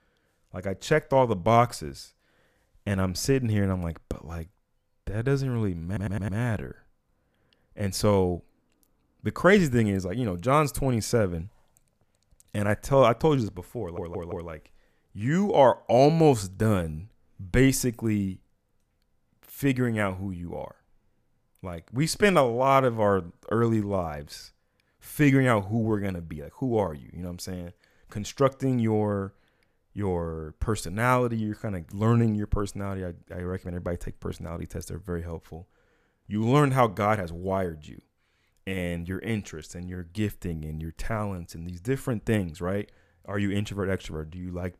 Like I checked all the boxes and I'm sitting here and I'm like, but like, that doesn't really matter. And so the crazy thing is, like, you know, John's 27, and I tell I told you this before, like, you are almost done basically figuring out who you are. Like, we spend a lot of our early lives figuring out who we're gonna be. Like, who are you? You know what I'm saying? Constructing your, your personality, you're kind of learning your personality. I, I recommend everybody take personality tests, they're very helpful. You learn how God has wired you. And your interests and your gifting and your talents and these different things, right? Are you introvert, extrovert? Do you like